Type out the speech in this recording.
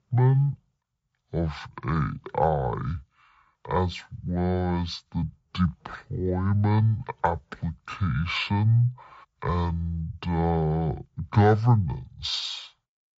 of ai as well as the deployment application and uh, governance